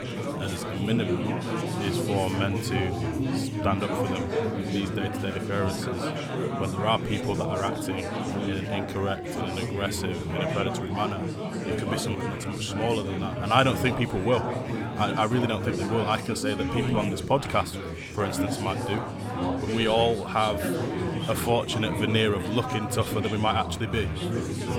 as a minimum is for men to stand up for them in these day to day occurrences. When there are people that are acting in an incorrect, in an aggressive, in a predatory manner, it could be something that's much smaller than that. And I don't think people will. I, I really don't think they will. I can say that people on this podcast, for instance, might do, but we all have a fortunate veneer of looking tougher than we might actually be.